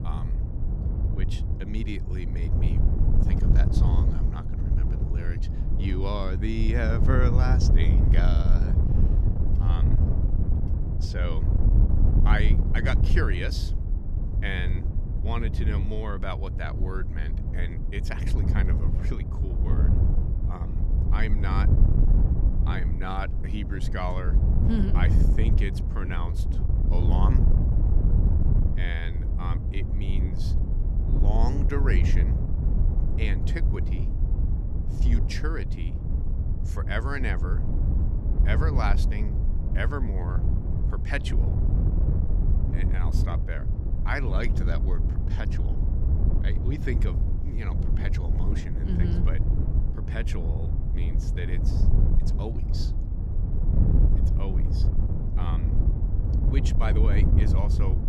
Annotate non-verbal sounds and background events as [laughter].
um which immediately made me think of that song. I'm not going to remember the lyrics. You are the everlasting God. Um, so, I I got curious and wanted to know more about what that word meant. And it's actually kind of a really cool word. I am um, not, I am not a Hebrew scholar. [laughs] I think it's pronounced "olam," and um, it means Long duration, antiquity, futurity, forever and ever, everlasting, evermore, perpetual, and I'll stop there. I liked that word, perpetual. Right? We think of you know perpetual motion and mm-hmm. things, but mm-hmm. perpetual means that it's it's always, it's always. Um, which, by the way, is also